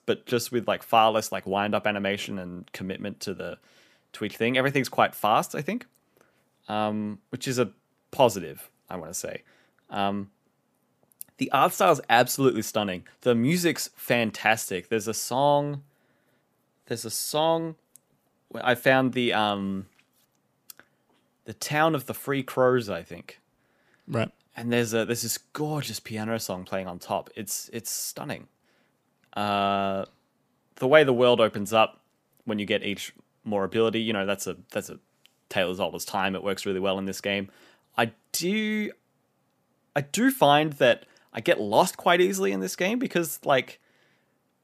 but just with like far less like wind up animation and commitment to the tweak thing. Everything's quite fast, I think, um, which is a positive. I want to say, um, the art style is absolutely stunning. The music's fantastic. There's a song. There's a song. I found the um, the town of the free crows. I think, right. And there's a there's this gorgeous piano song playing on top it's it's stunning uh, the way the world opens up when you get each more ability you know that's a that's a Taylor's always time it works really well in this game I do I do find that I get lost quite easily in this game because like